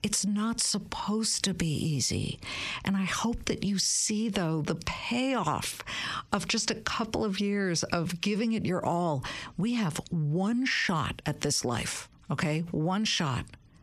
it's not supposed to be easy and i hope that you see though the payoff of just a couple of years of giving it your all we have one shot at this life okay? One shot.